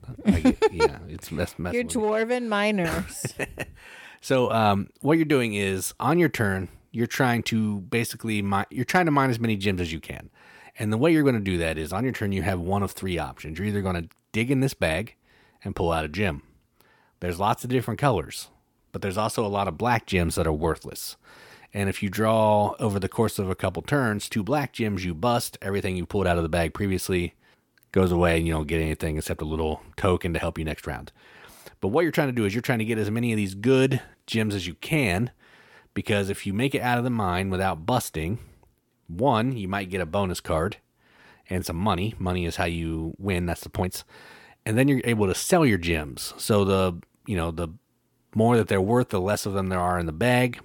I get, yeah, it's You're dwarven it. miners. so um, what you're doing is on your turn, you're trying to basically mine, you're trying to mine as many gems as you can, and the way you're going to do that is on your turn you have one of three options. You're either going to dig in this bag and pull out a gem. There's lots of different colors, but there's also a lot of black gems that are worthless. And if you draw over the course of a couple turns, two black gems, you bust. Everything you pulled out of the bag previously goes away, and you don't get anything except a little token to help you next round. But what you're trying to do is you're trying to get as many of these good gems as you can because if you make it out of the mine without busting one you might get a bonus card and some money money is how you win that's the points and then you're able to sell your gems so the you know the more that they're worth the less of them there are in the bag